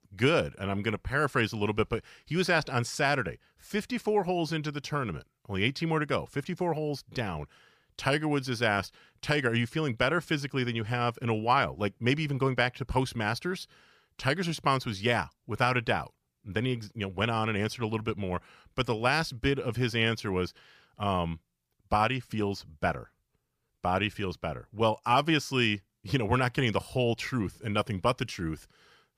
good. And I'm going to paraphrase a little bit, but he was asked on Saturday, 54 holes into the tournament, only 18 more to go, 54 holes down. Tiger Woods is asked, Tiger, are you feeling better physically than you have in a while? Like maybe even going back to postmasters, Tiger's response was, yeah, without a doubt. And then he you know, went on and answered a little bit more. But the last bit of his answer was, um, body feels better. Body feels better. Well, obviously, you know, we're not getting the whole truth and nothing but the truth